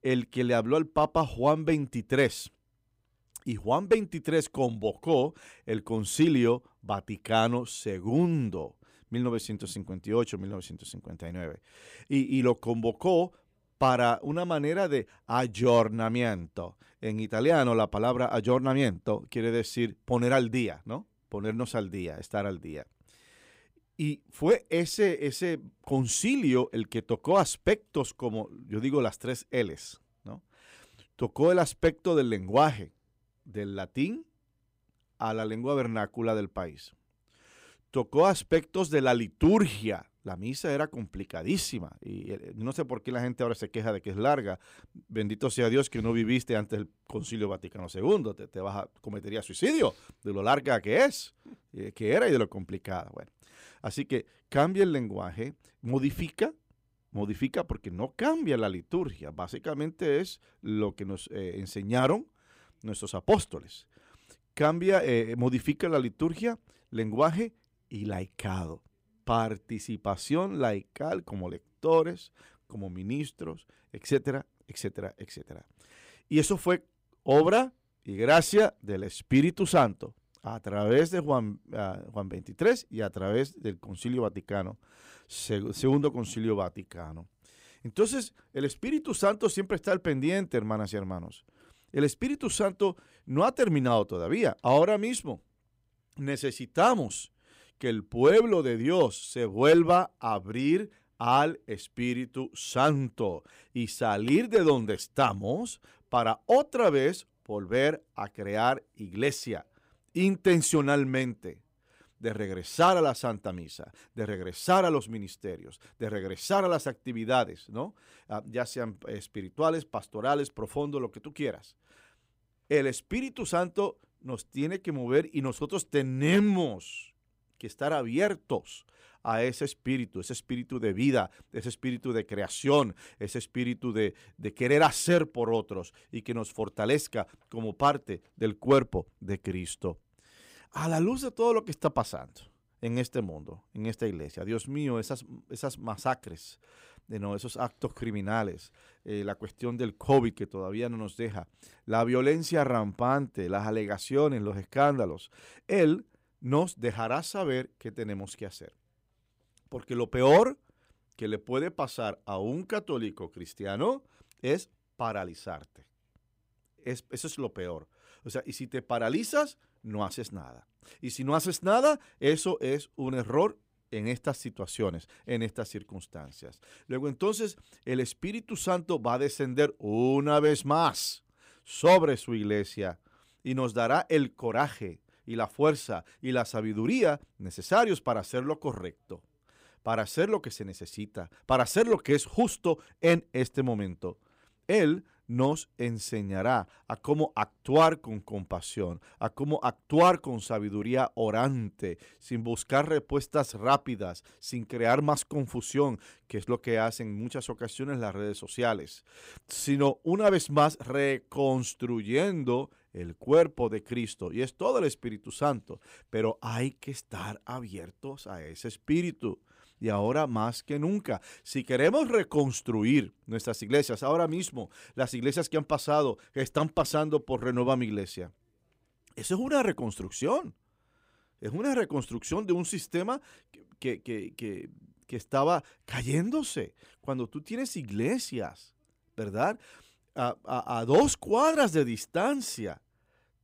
el que le habló al Papa Juan XXIII y Juan XXIII convocó el Concilio Vaticano II, 1958-1959, y, y lo convocó para una manera de ayornamiento. En italiano la palabra ayornamiento quiere decir poner al día, ¿no? Ponernos al día, estar al día. Y fue ese ese concilio el que tocó aspectos como yo digo las tres L's, no tocó el aspecto del lenguaje del latín a la lengua vernácula del país. Tocó aspectos de la liturgia. La misa era complicadísima. Y no sé por qué la gente ahora se queja de que es larga. Bendito sea Dios que no viviste antes del Concilio Vaticano II. Te, te vas a cometería suicidio de lo larga que es, que era y de lo complicada. Bueno, así que cambia el lenguaje, modifica, modifica, porque no cambia la liturgia. Básicamente es lo que nos eh, enseñaron nuestros apóstoles. Cambia, eh, modifica la liturgia, lenguaje. Y laicado, participación laical como lectores, como ministros, etcétera, etcétera, etcétera. Y eso fue obra y gracia del Espíritu Santo a través de Juan, Juan 23 y a través del Concilio Vaticano, segundo, segundo Concilio Vaticano. Entonces, el Espíritu Santo siempre está al pendiente, hermanas y hermanos. El Espíritu Santo no ha terminado todavía. Ahora mismo necesitamos que el pueblo de Dios se vuelva a abrir al Espíritu Santo y salir de donde estamos para otra vez volver a crear iglesia intencionalmente, de regresar a la Santa Misa, de regresar a los ministerios, de regresar a las actividades, ¿no? ya sean espirituales, pastorales, profundo lo que tú quieras. El Espíritu Santo nos tiene que mover y nosotros tenemos que estar abiertos a ese espíritu, ese espíritu de vida, ese espíritu de creación, ese espíritu de, de querer hacer por otros y que nos fortalezca como parte del cuerpo de Cristo. A la luz de todo lo que está pasando en este mundo, en esta iglesia, Dios mío, esas, esas masacres, de no, esos actos criminales, eh, la cuestión del COVID que todavía no nos deja, la violencia rampante, las alegaciones, los escándalos, él nos dejará saber qué tenemos que hacer. Porque lo peor que le puede pasar a un católico cristiano es paralizarte. Es, eso es lo peor. O sea, y si te paralizas, no haces nada. Y si no haces nada, eso es un error en estas situaciones, en estas circunstancias. Luego entonces el Espíritu Santo va a descender una vez más sobre su iglesia y nos dará el coraje y la fuerza y la sabiduría necesarios para hacer lo correcto, para hacer lo que se necesita, para hacer lo que es justo en este momento. Él nos enseñará a cómo actuar con compasión, a cómo actuar con sabiduría orante, sin buscar respuestas rápidas, sin crear más confusión, que es lo que hacen en muchas ocasiones las redes sociales, sino una vez más reconstruyendo el cuerpo de Cristo y es todo el Espíritu Santo, pero hay que estar abiertos a ese Espíritu. Y ahora más que nunca, si queremos reconstruir nuestras iglesias, ahora mismo las iglesias que han pasado, que están pasando por renovar mi iglesia, eso es una reconstrucción. Es una reconstrucción de un sistema que, que, que, que, que estaba cayéndose cuando tú tienes iglesias, ¿verdad? A, a, a dos cuadras de distancia,